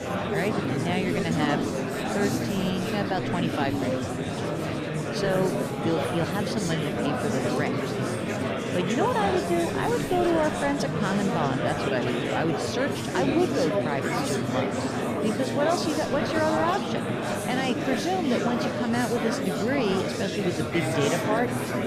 right? And now you're gonna have 13, you got about 25 grand in cash. So You'll, you'll have some money to pay for the rent but you know what i would do i would go to our friends at common bond that's what i would do i would search i would go private student loans because what else you got what's your other option and i presume that once you come out with this degree especially with the big data part